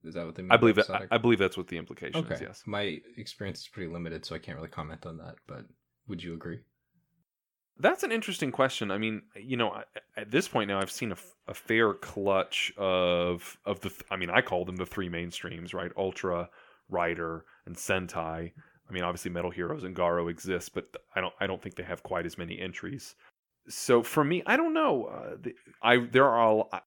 Is that what they? Mean, I believe it, I believe that's what the implication okay. is. Yes, my experience is pretty limited, so I can't really comment on that. But would you agree? That's an interesting question. I mean, you know, at this point now, I've seen a, a fair clutch of of the. I mean, I call them the three mainstreams, right? Ultra, Rider, and Sentai. I mean, obviously, Metal Heroes and Garo exist, but I don't. I don't think they have quite as many entries. So for me, I don't know. Uh, the, I there are